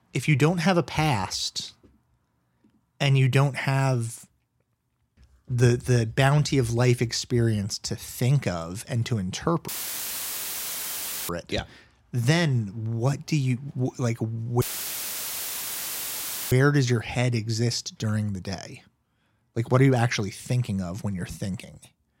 if you don't have a past and you don't have the, the bounty of life experience to think of and to interpret Yeah. then what do you like where does your head exist during the day like what are you actually thinking of when you're thinking